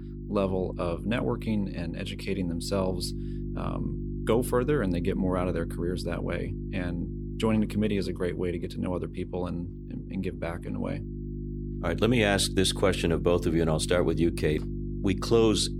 level of networking and educating themselves um, go further, and they get more out of their careers that way. And joining the committee is a great way to get to know other people and and, and give back in a way. All right, let me ask this question of both of you, and I'll start with you, Kate. We close.